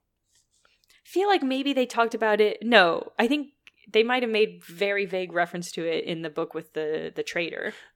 Feel like maybe they talked about it. No, I think they might have made very vague reference to it in the book with the the traitor